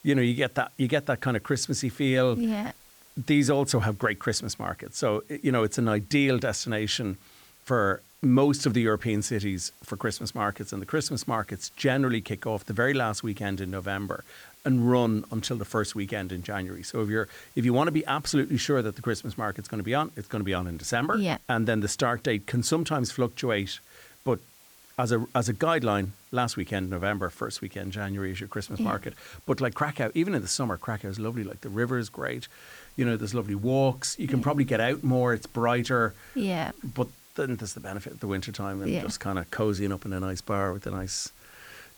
you know, you get that you get that kind of Christmassy feel. Yeah. These also have great Christmas markets, so you know it's an ideal destination for. Most of the European cities for Christmas markets and the Christmas markets generally kick off the very last weekend in November and run until the first weekend in January. So if you're if you want to be absolutely sure that the Christmas market's going to be on, it's going to be on in December. Yeah, and then the start date can sometimes fluctuate, but as a as a guideline, last weekend November, first weekend January is your Christmas yeah. market. But like Krakow, even in the summer, Krakow is lovely. Like the river is great. You know, there's lovely walks. You can yeah. probably get out more. It's brighter. Yeah, but. The, there's the benefit of the wintertime and yeah. just kind of cozying up in a nice bar with a nice